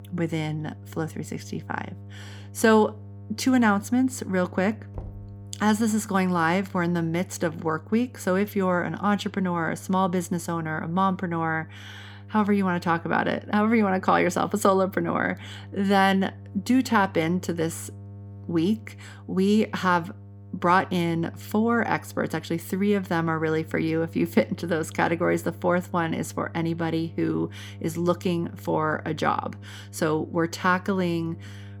within Flow365. So, two announcements, real quick. As this is going live, we're in the midst of work week. So, if you're an entrepreneur, a small business owner, a mompreneur, however you want to talk about it, however you want to call yourself a solopreneur, then do tap into this week. We have Brought in four experts. Actually, three of them are really for you if you fit into those categories. The fourth one is for anybody who is looking for a job. So, we're tackling